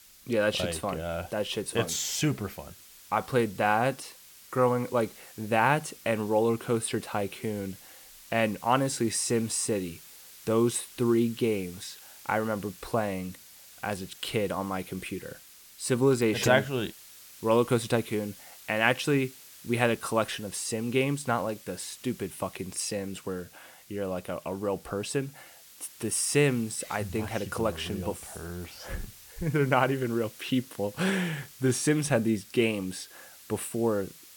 Yeah, that shit's like, fun. Uh, that shit's fun. it's super fun. I played that growing like that and Roller Coaster Tycoon, and honestly, Sim City. Those three games I remember playing as a kid on my computer. Civilization it's actually- Roller Coaster Tycoon. And actually we had a collection of Sim games, not like the stupid fucking Sims where you're like a, a real person. The Sims I think had a collection before. Be- They're not even real people. The Sims had these games before